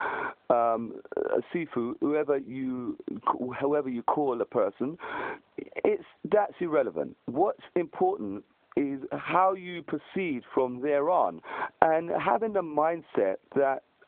um, sifu, whoever you, however you call a person, it's that's irrelevant. What's important. Is how you proceed from there on. And having the mindset that